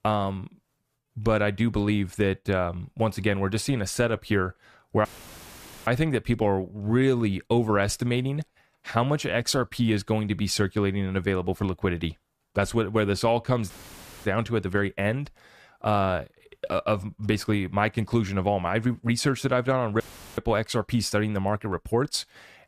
Um, but I do believe that um, once again, we're just seeing a setup here where I think that people are really overestimating how much XRP is going to be circulating and available for liquidity. That's what where this all comes down to at the very end. Uh, of basically my conclusion of all my research that i've done on ripple xrp studying the market reports